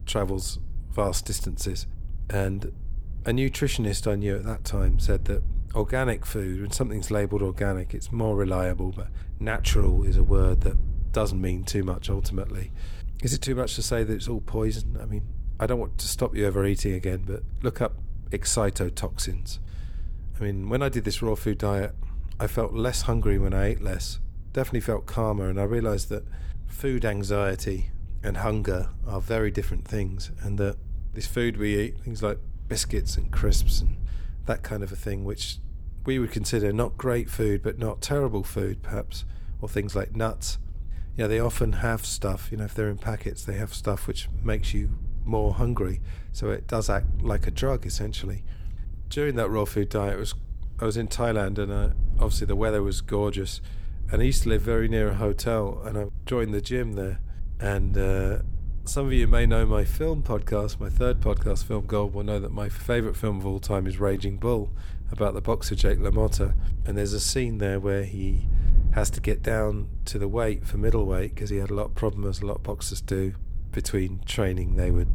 travels vast distances. And a nutritionist I knew at that time said that organic food, when something's labelled organic, it's more reliable, but natural is a word that doesn't mean too much ultimately. Is it too much to say that it's all poison? I mean, I don't want to stop you ever eating again, but look up excitotoxins. I mean when I did this raw food diet, I felt less hungry when I ate less. Definitely felt calmer and I realised that food anxiety and hunger are very different things and that this food we eat, things like biscuits and crisps and that kind of a thing, which we would consider not great food but not terrible food, perhaps, or things like nuts. Yeah, you know, they often have stuff, you know, if they're in packets, they have stuff which makes you more hungry. So it does act like a drug, essentially. During that raw food diet, was I was in Thailand and uh, obviously the weather was gorgeous. And I used to live very near a hotel and I joined the gym there. And uh, some of you may know my film podcast, my third podcast, Film Gold, will know that my favorite film of all time is Raging Bull about the boxer Jake LaMotta. And there's a scene there where he has to get down to the weight for middleweight because he had a lot of problems, as a lot of boxers do between training they would